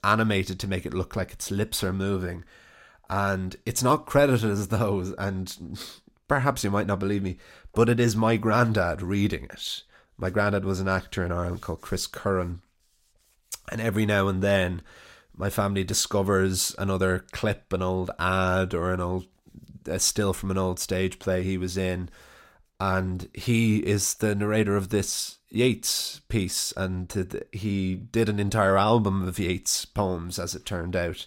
animated to make it look like its lips are moving. And it's not credited as those, and perhaps you might not believe me, but it is my grandad reading it. My grandad was an actor in Ireland called Chris Curran. And every now and then my family discovers another clip, an old ad or an old a still from an old stage play he was in and he is the narrator of this yeats piece and he did an entire album of yeats poems as it turned out